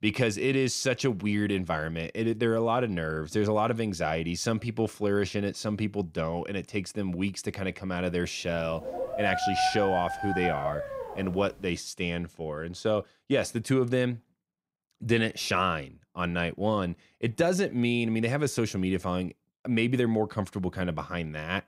because it is such a weird environment. It there are a lot of nerves. There's a lot of anxiety. Some people flourish in it. Some people don't, and it takes them weeks to kind of come out of their shell. And actually show off who they are and what they stand for. And so, yes, the two of them didn't shine on night one. It doesn't mean, I mean, they have a social media following. Maybe they're more comfortable kind of behind that.